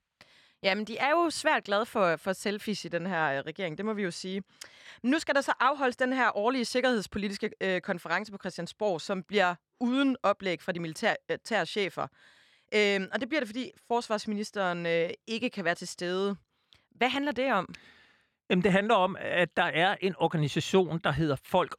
Jamen, de er jo svært glade for for selfies i den her ø, regering, det må vi jo sige. Nu skal der så afholdes den her årlige sikkerhedspolitiske ø, konference på Christiansborg, som bliver uden oplæg fra de militære chefer. Øhm, og det bliver det, fordi forsvarsministeren ø, ikke kan være til stede. Hvad handler det om? Jamen, det handler om, at der er en organisation, der hedder Folk